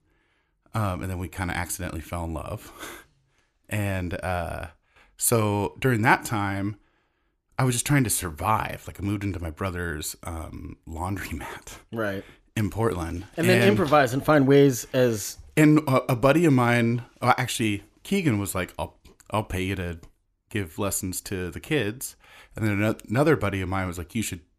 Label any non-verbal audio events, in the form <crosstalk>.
Um, and then we kind of accidentally fell in love. <laughs> and uh, so during that time, I was just trying to survive. Like I moved into my brother's um, laundromat. Right. In Portland. And, and then and, improvise and find ways as. And a, a buddy of mine, well, actually, Keegan was like, I'll, I'll pay you to give lessons to the kids. And then another, another buddy of mine was like, you should.